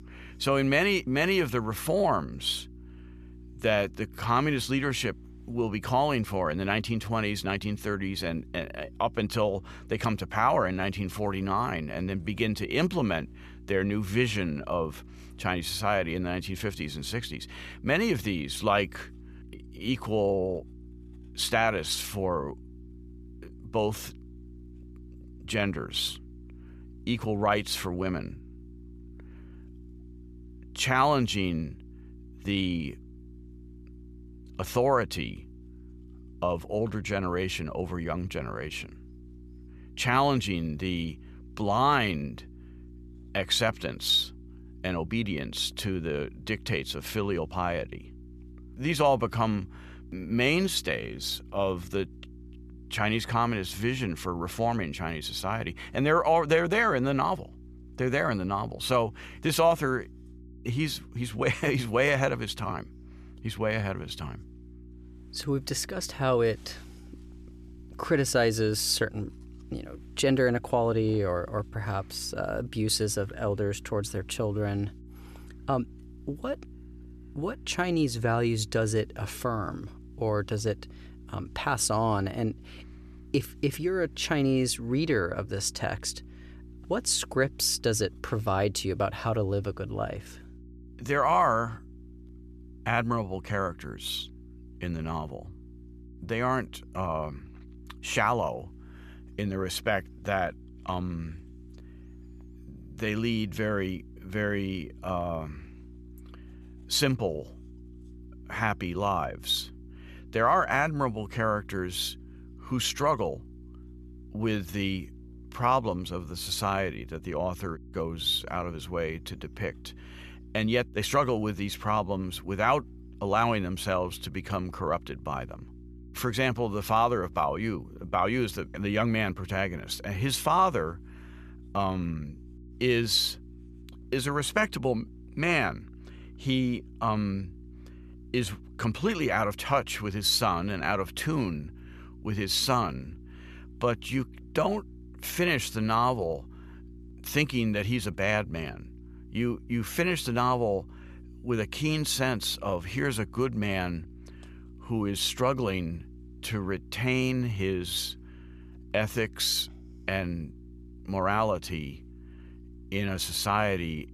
so in many many of the reforms that the communist leadership will be calling for in the 1920s 1930s and, and up until they come to power in 1949 and then begin to implement their new vision of chinese society in the 1950s and 60s many of these like equal status for both genders, equal rights for women, challenging the authority of older generation over young generation, challenging the blind acceptance and obedience to the dictates of filial piety. These all become mainstays of the Chinese communist vision for reforming chinese society and they are they're there in the novel they're there in the novel so this author he's he's way, he's way ahead of his time he's way ahead of his time so we've discussed how it criticizes certain you know gender inequality or or perhaps uh, abuses of elders towards their children um what what chinese values does it affirm or does it um, pass on, and if if you're a Chinese reader of this text, what scripts does it provide to you about how to live a good life? There are admirable characters in the novel. They aren't um, shallow in the respect that um, they lead very very um, simple, happy lives. There are admirable characters who struggle with the problems of the society that the author goes out of his way to depict, and yet they struggle with these problems without allowing themselves to become corrupted by them. For example, the father of Bao Yu. Bao Yu is the, the young man protagonist, and his father um, is is a respectable man. He um, is completely out of touch with his son and out of tune with his son but you don't finish the novel thinking that he's a bad man you you finish the novel with a keen sense of here's a good man who is struggling to retain his ethics and morality in a society